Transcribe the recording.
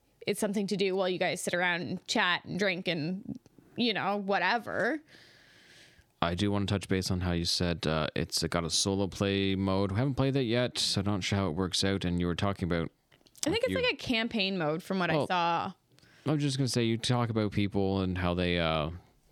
it's something to do while you guys sit around and chat and drink and, you know, whatever. I do want to touch base on how you said uh, it's got a solo play mode. We haven't played that yet. So I'm not sure how it works out. And you were talking about. I think it's like a campaign mode from what well, I saw. I'm just gonna say you talk about people and how they, uh, you know,